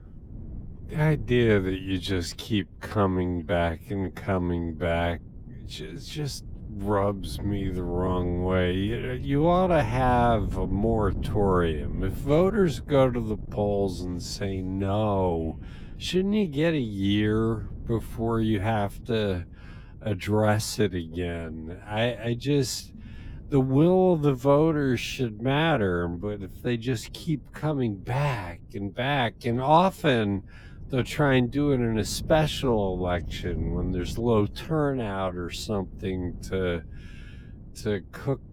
The idea that you just keep coming back and coming back just, just rubs me the wrong way. You ought to have a moratorium. If voters go to the polls and say no, shouldn't you get a year before you have to address it again? I, I just, the will of the voters should matter. But if they just keep coming back and back, and often they'll try and do it in a special election when there's low turnout or something to, to cook